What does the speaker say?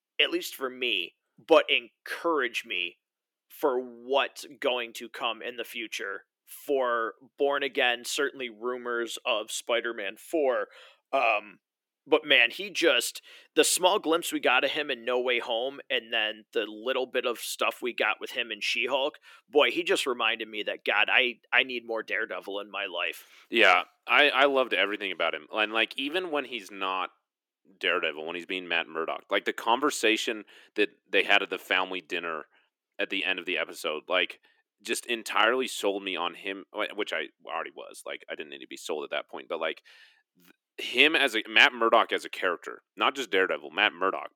at least for me but encourage me for what's going to come in the future for born again certainly rumors of spider-man 4 um but man he just the small glimpse we got of him in no way home and then the little bit of stuff we got with him in she-hulk boy he just reminded me that god i I need more daredevil in my life yeah i, I loved everything about him and like even when he's not daredevil when he's being matt murdock like the conversation that they had at the family dinner at the end of the episode like just entirely sold me on him which I already was like I didn't need to be sold at that point but like th- him as a Matt Murdoch as a character not just Daredevil Matt Murdoch